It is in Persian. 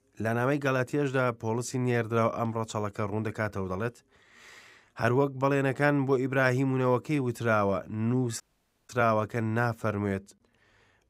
لە ناوای گڵاتێشدا پۆلیسی نێردەوە و ئەمڕۆ چڵەکە ڕووندەکاتەو دەڵێت هەروەک بەڵێنەکان بۆ ئیبراهیم وونەوەکەی وتراوە نووسراوەکە نافەرموێت